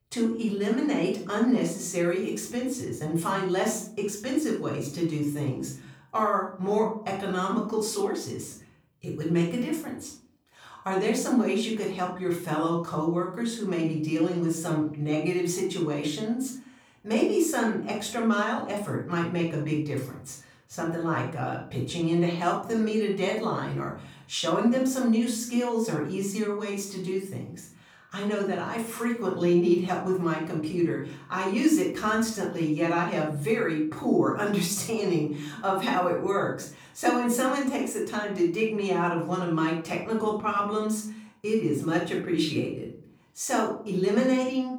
to eliminate unnecessary expenses and find less expensive ways to do things or more economical sources. It would make a difference. Are there some ways you could help your fellow coworkers who may be dealing with some negative situations? Maybe some extra mile effort might make a big difference. Something like uh, pitching in to help them meet a deadline or showing them some new skills or easier ways to do things. I know that I frequently need help with my computer. I use it constantly, yet I have very poor understanding of how it works. So when someone takes the time to dig me out of one of my technical problems, it is much appreciated. So, eliminating